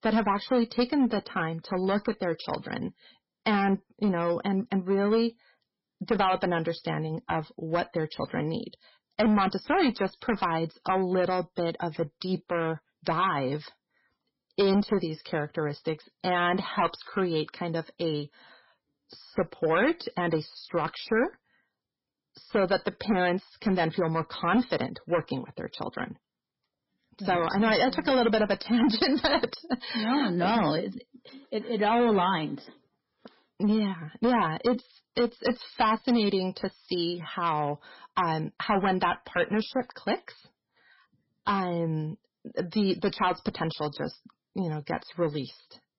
that have actually taken the time to look at their children and you know and, and really develop an understanding of what their children need. And Montessori just provides a little bit of a deeper dive into these characteristics and helps create kind of a support and a structure so that the parents can then feel more confident working with their children. So right. I know I, I took a little bit of a tangent, but no, no, it, it it all aligns. Yeah, yeah, it's it's it's fascinating to see how um how when that partnership clicks, um the the child's potential just you know gets released,